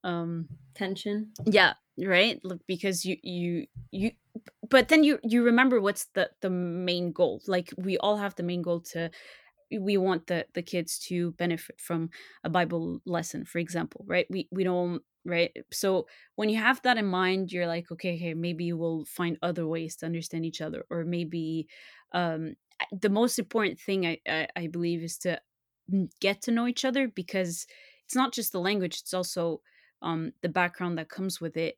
um tension yeah right because you you you but then you you remember what's the the main goal like we all have the main goal to we want the the kids to benefit from a bible lesson for example right we we don't right so when you have that in mind you're like okay hey maybe we'll find other ways to understand each other or maybe um the most important thing i i, I believe is to get to know each other because it's not just the language it's also um the background that comes with it